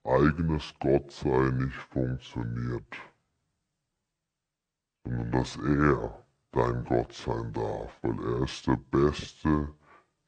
eigenes Gottsein nicht funktioniert, sondern dass er dein Gott sein darf, weil er ist der beste